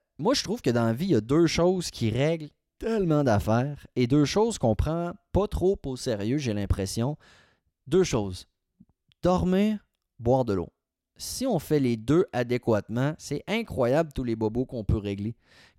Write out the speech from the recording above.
moi je trouve que dans la vie... Il y a deux choses qui règlent tellement d'affaires... Et deux choses qu'on prend pas trop au sérieux... J'ai l'impression... Deux choses, dormir, boire de l'eau. Si on fait les deux adéquatement, c'est incroyable tous les bobos qu'on peut régler.